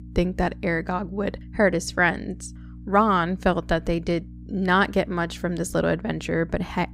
think that Aragog would hurt his friends. Ron felt that they did not get much from this little adventure, but